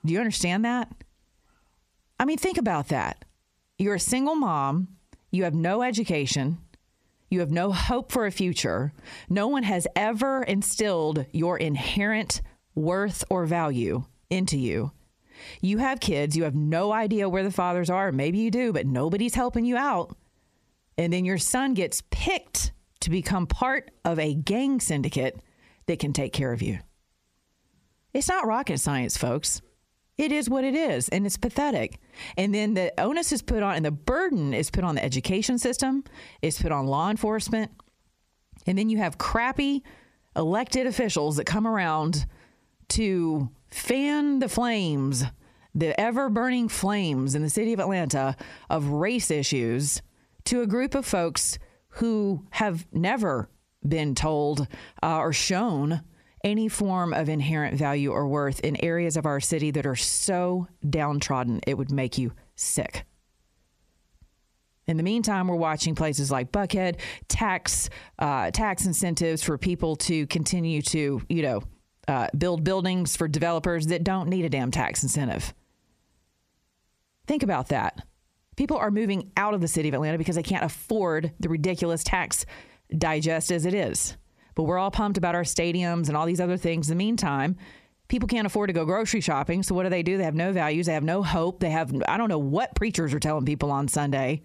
Do you understand that? I mean, think about that. You're a single mom, you have no education, you have no hope for a future. No one has ever instilled your inherent worth or value into you. You have kids, you have no idea where the fathers are. Maybe you do, but nobody's helping you out. And then your son gets picked to become part of a gang syndicate that can take care of you. It's not rocket science, folks. It is what it is, and it's pathetic. And then the onus is put on, and the burden is put on the education system, it's put on law enforcement. And then you have crappy elected officials that come around to fan the flames, the ever burning flames in the city of Atlanta of race issues to a group of folks who have never been told uh, or shown any form of inherent value or worth in areas of our city that are so downtrodden it would make you sick. In the meantime, we're watching places like Buckhead tax. Uh, tax incentives for people to continue to, you know, uh, build buildings for developers that don't need a damn tax incentive. Think about that. People are moving out of the city of Atlanta because they can't afford the ridiculous tax digest as it is. But we're all pumped about our stadiums and all these other things. In the meantime, people can't afford to go grocery shopping. So what do they do? They have no values. They have no hope. They have I don't know what preachers are telling people on Sunday.